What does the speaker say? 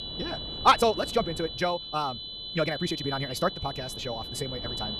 100%. Yeah. All right. So let's jump into it, Joe. Um, you know, again, I appreciate you being on here. And I start the podcast, the show off the same way every time.